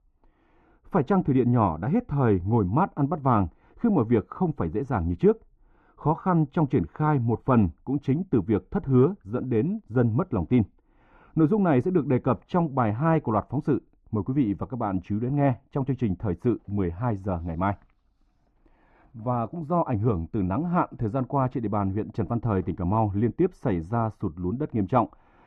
Phải chăng thủy điện nhỏ đã hết thời ngồi mát ăn bắt vàng khi mọi việc không phải dễ dàng như trước? Khó khăn trong triển khai một phần cũng chính từ việc thất hứa dẫn đến dân mất lòng tin, Nội dung này sẽ được đề cập trong bài 2 của loạt phóng sự. Mời quý vị và các bạn chú đến nghe trong chương trình thời sự 12 giờ ngày mai. Và cũng do ảnh hưởng từ nắng hạn thời gian qua trên địa bàn huyện Trần Văn Thời, tỉnh Cà Mau liên tiếp xảy ra sụt lún đất nghiêm trọng.